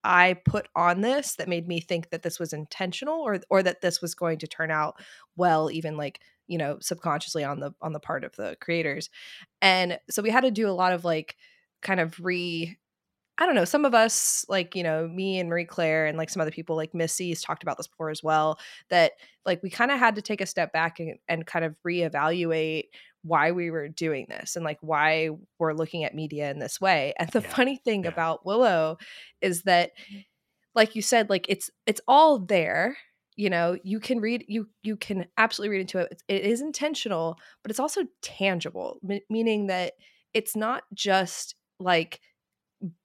i put on this that made me think that this was intentional or, or that this was going to turn out well even like you know subconsciously on the on the part of the creators and so we had to do a lot of like kind of re i don't know some of us like you know me and marie claire and like some other people like missy has talked about this before as well that like we kind of had to take a step back and, and kind of reevaluate why we were doing this and like why we're looking at media in this way and the yeah. funny thing yeah. about willow is that like you said like it's it's all there you know you can read you you can absolutely read into it it is intentional but it's also tangible m- meaning that it's not just like